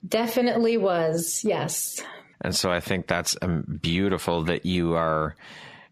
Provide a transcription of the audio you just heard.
Definitely was. Yes. And so I think that's beautiful that you are